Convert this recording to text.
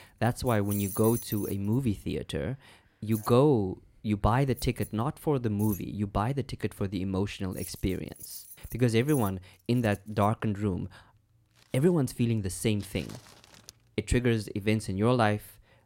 That's why when you go to a movie theater, you go, you buy the ticket not for the movie, you buy the ticket for the emotional experience. Because everyone in that darkened room, everyone's feeling the same thing it triggers events in your life